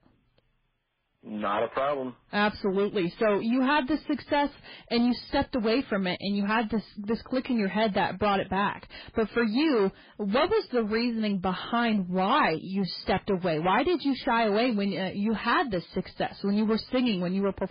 not a problem absolutely so you had this success and you stepped away from it and you had this this click in your head that brought it back but for you what was the reasoning behind why you stepped away why did you shy away when you had this success when you were singing when you were